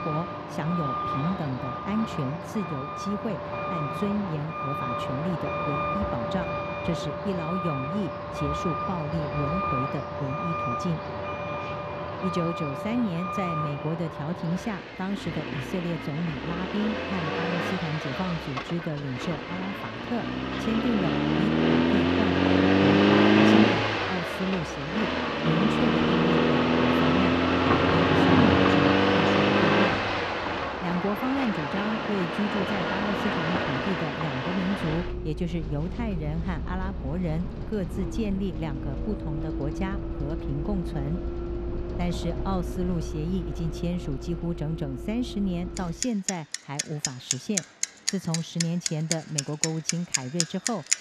、享有平等的安全、自由、机会和尊严、合法权利的唯一保障，这是一劳永逸结束暴力轮回的唯一途径。一九九三年，在美国的调停下，当时的以色列总理拉宾和巴勒斯坦解放组织的领袖阿拉法特签订了以土地换和平为核心的《奥斯陆协议》，明确的定义两国方案，还有耶路撒冷具有特殊的地位。两国方案主张为居住在巴勒斯坦土地的两个民族，也就是犹太人和阿拉伯人，各自建立两个不同的国家，和平共存。但是，奥斯陆协议已经签署几乎,几乎整整三十年，到现在还无法实现。自从十年前的美国国务卿凯瑞之后